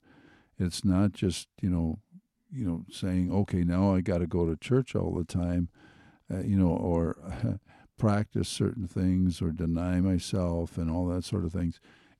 It's not just, you know, you know, saying, Okay, now I gotta go to church all the time. Uh, you know, or uh, practice certain things, or deny myself, and all that sort of things.